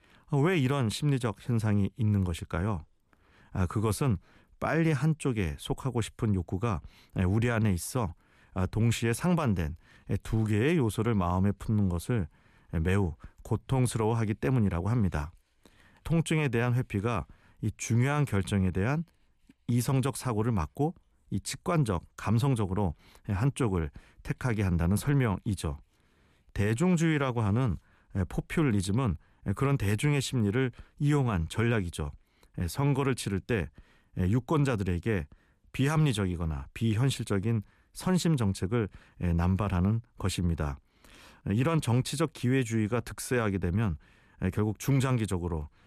왜 이런 심리적 현상이 있는 것일까요? 그것은 빨리 한 쪽에 속하고 싶은 욕구가 우리 안에 있어 동시에 상반된 두 개의 요소를 마음에 품는 것을 매우 고통스러워 하기 때문이라고 합니다. 통증에 대한 회피가 이 중요한 결정에 대한 이성적 사고를 막고 이 직관적, 감성적으로 한쪽을 택하게 한다는 설명이죠. 대중주의라고 하는 포퓰리즘은 그런 대중의 심리를 이용한 전략이죠. 선거를 치를 때 유권자들에게 비합리적이거나 비현실적인 선심정책을 남발하는 것입니다. 이런 정치적 기회주의가 득세하게 되면 결국 중장기적으로